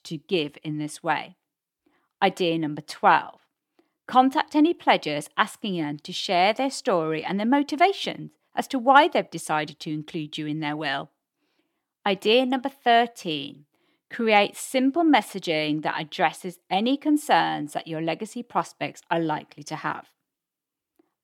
to give in this way. Idea number 12. Contact any pledgers asking them to share their story and their motivations as to why they've decided to include you in their will. Idea number 13 create simple messaging that addresses any concerns that your legacy prospects are likely to have